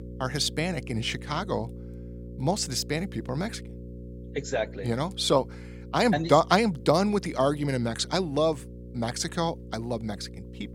are Hispanic. And in Chicago, most of the Hispanic people are Mexican. Exactly. You know, so I am, do- the- I am done with the argument of Mexico. I love Mexico. I love Mexican